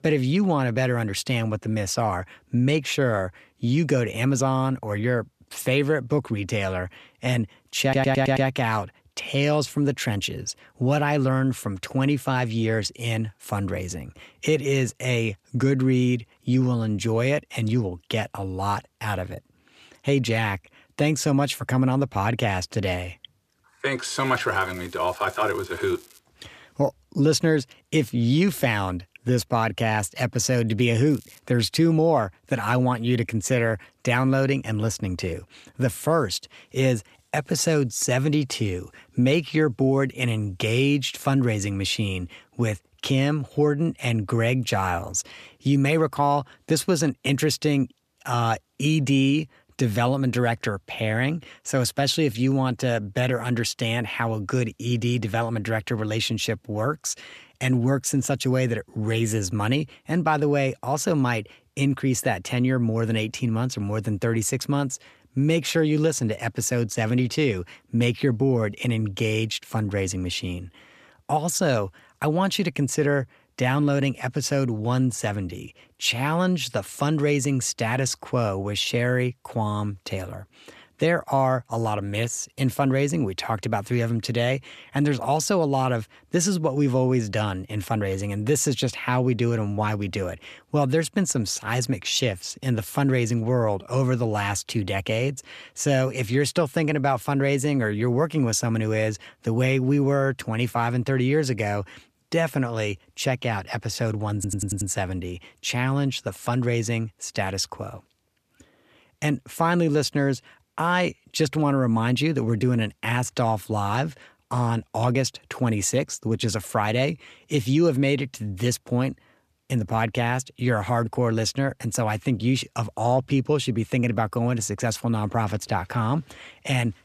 but if you want to better understand what the myths are, make sure you go to Amazon or your favorite book retailer and check out Tales from the Trenches, what I learned from 25 years in fundraising. It is a good read. You will enjoy it and you will get a lot out of it hey jack thanks so much for coming on the podcast today thanks so much for having me dolph i thought it was a hoot well listeners if you found this podcast episode to be a hoot there's two more that i want you to consider downloading and listening to the first is episode 72 make your board an engaged fundraising machine with kim horton and greg giles you may recall this was an interesting uh, ed Development director pairing. So, especially if you want to better understand how a good ED development director relationship works and works in such a way that it raises money, and by the way, also might increase that tenure more than 18 months or more than 36 months, make sure you listen to episode 72 Make Your Board an Engaged Fundraising Machine. Also, I want you to consider. Downloading episode 170, Challenge the Fundraising Status Quo with Sherry Quam Taylor. There are a lot of myths in fundraising. We talked about three of them today. And there's also a lot of this is what we've always done in fundraising, and this is just how we do it and why we do it. Well, there's been some seismic shifts in the fundraising world over the last two decades. So if you're still thinking about fundraising or you're working with someone who is the way we were 25 and 30 years ago, definitely check out episode 170 challenge the fundraising status quo and finally listeners i just want to remind you that we're doing an astolf live on august 26th which is a friday if you have made it to this point in the podcast you're a hardcore listener and so i think you should, of all people should be thinking about going to successfulnonprofits.com and